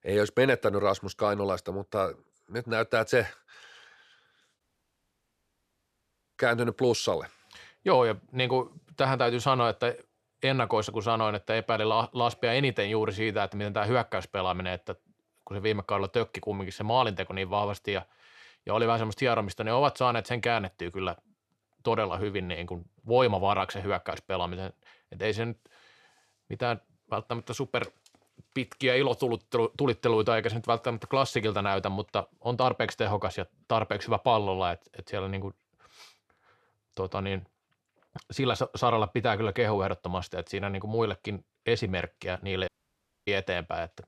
ei olisi menettänyt Rasmus Kainulaista, mutta nyt näyttää, että se, kääntynyt plussalle. Joo, ja niin kuin tähän täytyy sanoa, että ennakoissa kun sanoin, että epäili Laspia eniten juuri siitä, että miten tämä hyökkäyspelaaminen, että se viime kaudella tökki kumminkin se maalinteko niin vahvasti ja, ja oli vähän semmoista hieromista, mistä ne ovat saaneet, sen käännettyä kyllä todella hyvin niin kuin voimavaraksi se mitä että ei se nyt mitään välttämättä super pitkiä ilotulitteluita eikä se nyt välttämättä klassikilta näytä, mutta on tarpeeksi tehokas ja tarpeeksi hyvä pallolla, että et siellä niin kuin tota niin sillä saralla pitää kyllä kehua ehdottomasti, että siinä niin kuin muillekin esimerkkiä niille, pyrkii eteenpäin, että